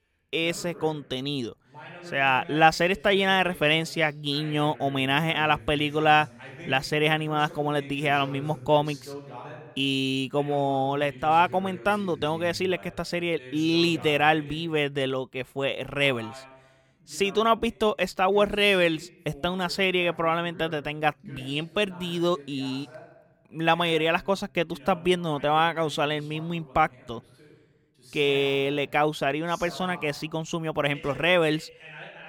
ese contenido o sea, la serie está llena de referencias, guiños, homenajes a las películas las series animadas, como les dije, a los mismos cómics y como les estaba comentando, tengo que decirles que esta serie literal vive de lo que fue Rebels si tú no has visto Star Wars Rebels, esta es una serie que probablemente te tengas bien perdido y la mayoría de las cosas que tú estás viendo no te van a causar el mismo impacto que le causaría una persona que sí consumió, por ejemplo, Rebels